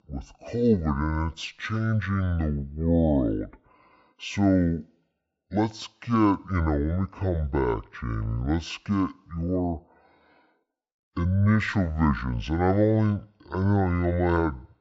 with covid and it's changing the world. So, let's get, you know, when we come back Jamie, let's get your initial visions. And I'm only I know you only had,